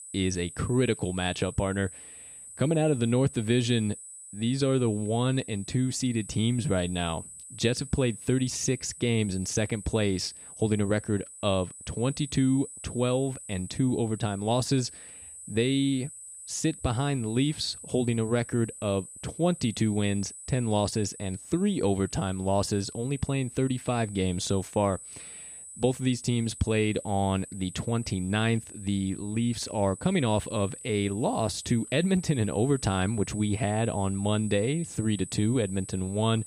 is a critical matchup, partner. Coming out of the North Division, these are the one- and two-seeded teams right now. Jets have played 36 games in second place, holding a record of 22-12 and two overtime losses. They sit behind the leafs holding a record of 22 wins 10 losses and 3 overtime losses only playing 35 games so far both of these teams played on the 29th the leafs are coming off of a loss to edmonton in overtime which we had on monday 3 to 2 edmonton won